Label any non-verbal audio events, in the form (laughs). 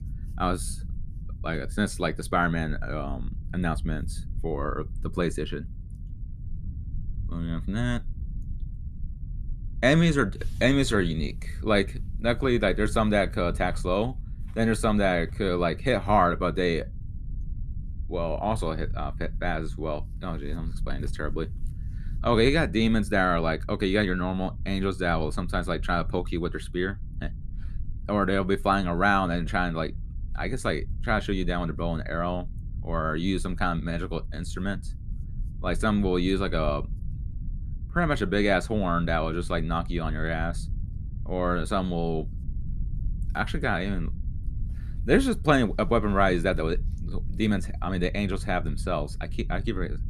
I was like since like the Spider-Man announcements for the PlayStation. From that, enemies are enemies are unique. Like luckily, like there's some that could attack slow, then there's some that could like hit hard, but they well also hit uh as well oh geez i'm explaining this terribly okay you got demons that are like okay you got your normal angels that will sometimes like try to poke you with their spear (laughs) or they'll be flying around and trying to like i guess like try to show you down with a bow and arrow or use some kind of magical instrument like some will use like a pretty much a big ass horn that will just like knock you on your ass or some will actually got even there's just plenty of weapon varieties that, the demons, I mean the angels have themselves. I keep, I keep,